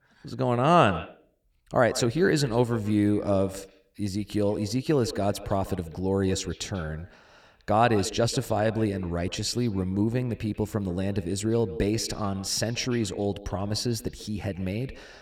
What's going on? All right, so here is an overview of Ezekiel, Ezekiel is God's prophet of glorious return. God is justifiably and righteously removing the people from the land of Israel based on centuries old promises that he had made.